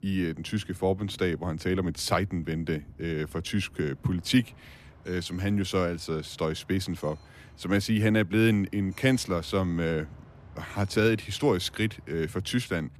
i den tyske forbundsdag, hvor han taler om et sejtenvente for tysk politik, som han jo så altså står i spidsen for. Så man siger, han er blevet en, en kansler, som har taget et historisk skridt for Tyskland